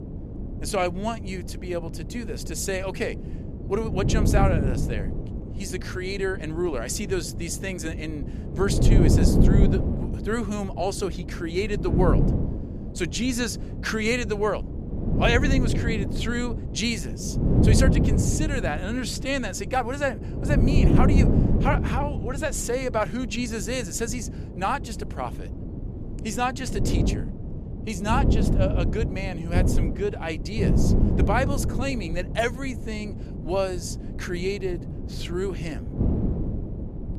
and so i want you to be able to do this to say okay what, what jumps out at us there he's the creator and ruler i see those, these things in, in verse 2 it says through, the, through whom also he created the world so jesus created the world everything was created through jesus so he started to consider that and understand that and say god what does that, what does that mean how do you how, how, what does that say about who jesus is it says he's not just a prophet he's not just a teacher He's not just a good man who had some good ideas. The Bible's claiming that everything was created through him.